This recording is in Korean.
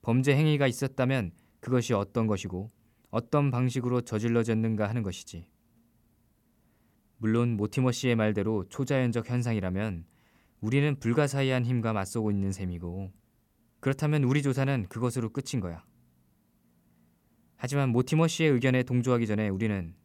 범죄 행위가 있었다면 그것이 어떤 것이고 어떤 방식으로 저질러졌는가 하는 것이지. 물론, 모티머 씨의 말대로 초자연적 현상이라면 우리는 불가사의한 힘과 맞서고 있는 셈이고, 그렇다면 우리 조사는 그것으로 끝인 거야. 하지만 모티머 씨의 의견에 동조하기 전에 우리는